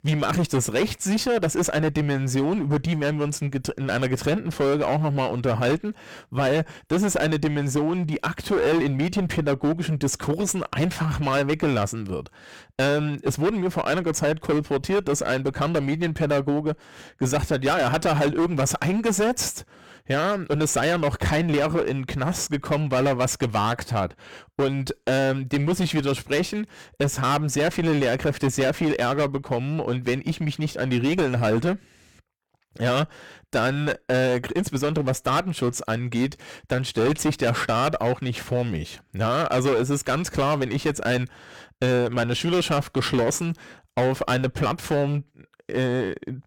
wie mache ich das rechtssicher? Das ist eine Dimension, über die werden wir uns in in einer getrennten Folge auch nochmal unterhalten, weil das ist eine Dimension, die aktuell in medienpädagogischen Diskursen einfach mal weggelassen wird. Es wurde mir vor einiger Zeit kolportiert, dass ein bekannter Medienpädagoge gesagt hat: Ja, er hat da halt irgendwas eingesetzt, ja, und es sei ja noch kein Lehrer in den Knast gekommen, weil er was gewagt hat. Und ähm, dem muss ich widersprechen: Es haben sehr viele Lehrkräfte sehr viel Ärger bekommen, und wenn ich mich nicht an die Regeln halte, ja, dann äh, insbesondere was Datenschutz angeht, dann stellt sich der Staat auch nicht vor mich. Ja, also es ist ganz klar, wenn ich jetzt ein, äh, meine Schülerschaft geschlossen auf eine Plattform